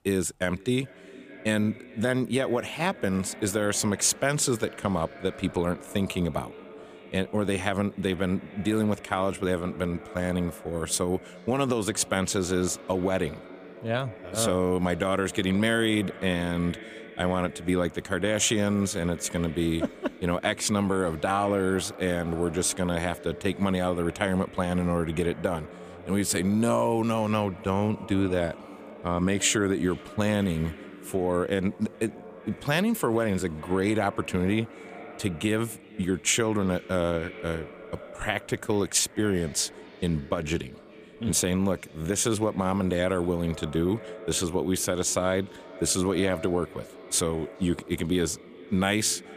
is empty. And then, yet, yeah, what happens is there are some expenses that come up that people aren't thinking about, and or they haven't. They've been dealing with college, but they haven't been planning for. So one of those expenses is a wedding. Yeah. Uh-huh. So my daughter's getting married, and I want it to be like the Kardashians, and it's going to be, you know, X number of dollars, and we're just going to have to take money out of the retirement plan in order to get it done. Uh-huh. And we say, no, no, no, don't do that. Uh, make sure that you're planning. For and planning for a wedding is a great opportunity to give your children a, a, a practical experience in budgeting mm-hmm. and saying look this is what mom and dad are willing to do this is what we set aside this is what you have to work with so you it can be as nice